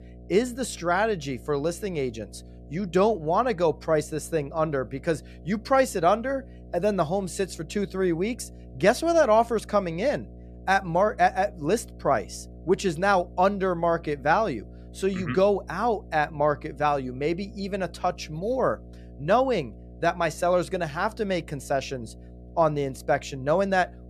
is the strategy for listing agents. You don't want to go price this thing under because you price it under and then the home sits for two, three weeks. Guess where that offer is coming in? at mar- At list price, which is now under market value. So you mm-hmm. go out at market value, maybe even a touch more, knowing that my seller is going to have to make concessions on the inspection, knowing that